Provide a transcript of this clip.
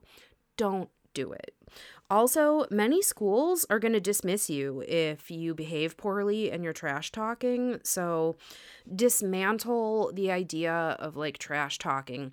don't do it also, many schools are going to dismiss you if you behave poorly and you're trash talking. So dismantle the idea of like trash talking.